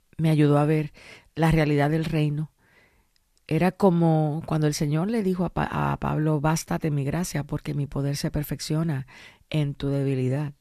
me ayudó a ver la realidad del reino. Era como cuando el Señor le dijo a, pa- a Pablo: Bástate mi gracia porque mi poder se perfecciona en tu debilidad.